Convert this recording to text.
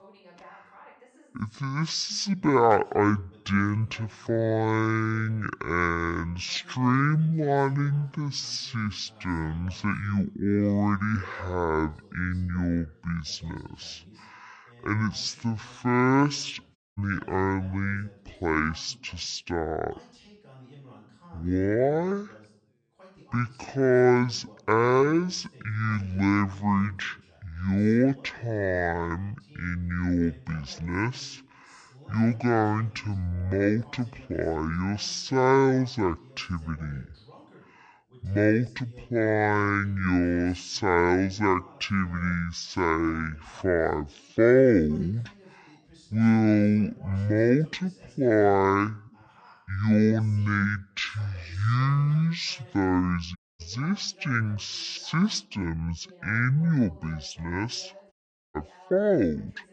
This is about identifying and streamlining the systems that you already have in your business. And it's the first and the only place to start. Why? Because as you leverage your time in your business, you're going to multiply your sales activity. Multiplying your sales activity, say, fivefold, will multiply your need to use those existing systems in your business fivefold